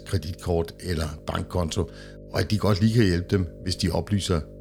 kreditkort eller bankkonto og at de godt lige kan hjælpe dem, hvis de oplyser